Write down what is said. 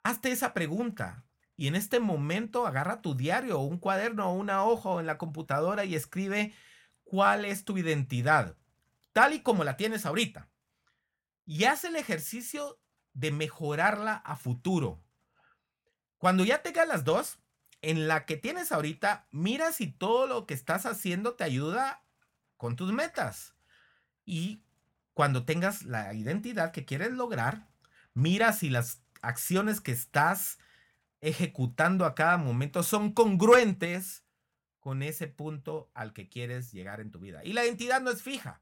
Hazte esa pregunta y en este momento agarra tu diario o un cuaderno o una hoja o en la computadora y escribe cuál es tu identidad tal y como la tienes ahorita y haz el ejercicio de mejorarla a futuro. Cuando ya tengas las dos, en la que tienes ahorita, mira si todo lo que estás haciendo te ayuda con tus metas y cuando tengas la identidad que quieres lograr, mira si las acciones que estás ejecutando a cada momento son congruentes con ese punto al que quieres llegar en tu vida. Y la identidad no es fija.